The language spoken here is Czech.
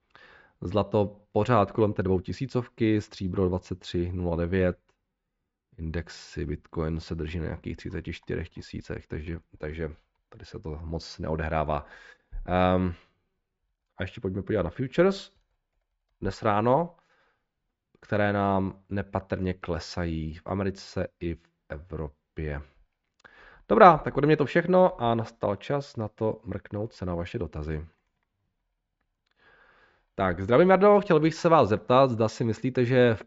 Zlato pořád kolem té dvou tisícovky, stříbro 23.09, indexy Bitcoin se drží na nějakých 34 tisícech, takže, takže tady se to moc neodehrává. Um, a ještě pojďme podívat na futures. Dnes ráno které nám nepatrně klesají v Americe i v Evropě. Dobrá, tak ode mě to všechno a nastal čas na to mrknout se na vaše dotazy. Tak, zdravím Jarno, chtěl bych se vás zeptat, zda si myslíte, že je v